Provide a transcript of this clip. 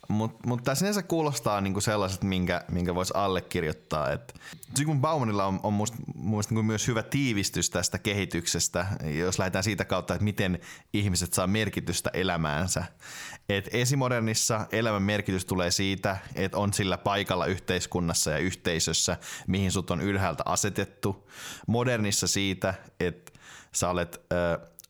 Mut, mutta tässä kuulostaa niinku sellaiset, minkä, minkä voisi allekirjoittaa. Sigmund Baumanilla on, on must, must niin myös hyvä tiivistys tästä kehityksestä, jos lähdetään siitä kautta, että miten ihmiset saa merkitystä elämäänsä. Et esimodernissa elämän merkitys tulee siitä, että on sillä paikalla yhteiskunnassa ja yhteisössä, mihin sut on ylhäältä asetettu. Modernissa siitä, että sä olet äh,